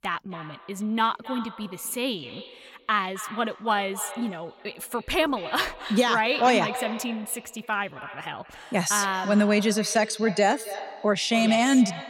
that moment is not going to be the same as what it was, you know, for Pamela, yeah, right, oh, in, yeah. like 1765 or whatever the hell, yes, um, when the wages of sex were death. Or shame yes. and